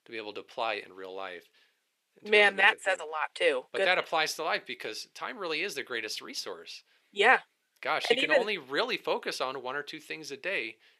to be able to apply it in real life. In Man, that says a lot too. Goodness. But that applies to life because time really is the greatest resource. Yeah. Gosh, and you can even... only really focus on one or two things a day